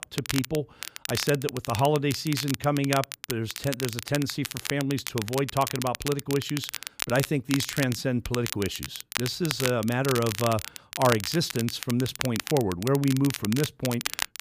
to people. I said that with the holiday season coming up, there's te- there's a tendency for families to avoid talking about political issues. But I think these transcend political issues. This is a matter of uh, our existence from this point forward. Where we move from this point